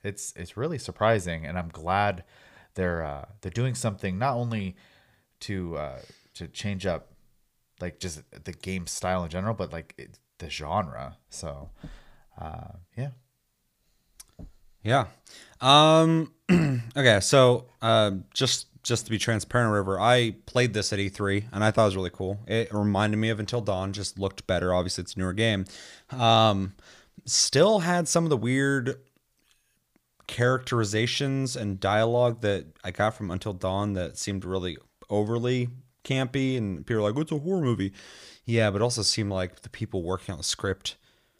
it's it's really surprising and I'm glad they're uh, they're doing something not only to uh to change up like just the game style in general but like it, the genre, so uh, yeah, yeah. Um, okay, so uh, just just to be transparent, River, I played this at E3, and I thought it was really cool. It reminded me of Until Dawn, just looked better. Obviously, it's a newer game. Um, still had some of the weird characterizations and dialogue that I got from Until Dawn that seemed really overly campy, and people were like oh, it's a horror movie. Yeah, but it also seemed like the people working on the script,